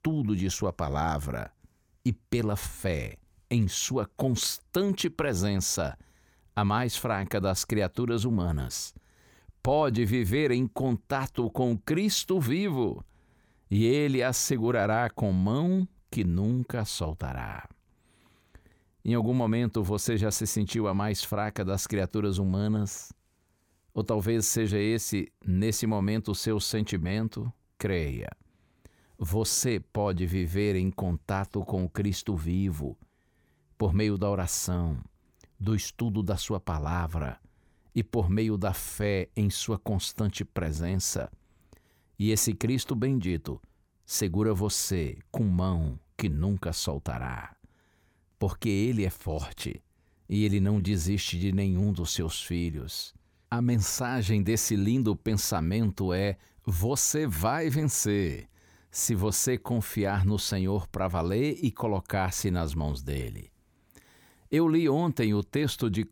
de Sua palavra e pela fé em Sua constante presença, a mais fraca das criaturas humanas pode viver em contato com o Cristo vivo e ele a segurará com mão que nunca a soltará. Em algum momento você já se sentiu a mais fraca das criaturas humanas, ou talvez seja esse nesse momento o seu sentimento, creia. Você pode viver em contato com o Cristo vivo por meio da oração, do estudo da sua palavra e por meio da fé em sua constante presença. E esse Cristo bendito segura você com mão que nunca soltará. Porque ele é forte e ele não desiste de nenhum dos seus filhos. A mensagem desse lindo pensamento é: você vai vencer se você confiar no Senhor para valer e colocar-se nas mãos dele. Eu li ontem o texto de